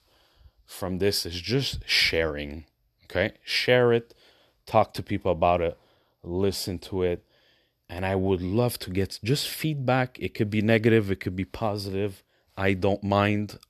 from this is just sharing. Okay, share it, talk to people about it, listen to it. And I would love to get just feedback. It could be negative. It could be positive. I don't mind.